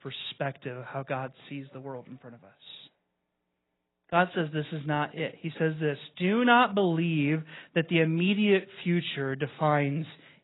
perspective of how God sees the world in front of us. God says this is not it. He says this do not believe that the immediate future defines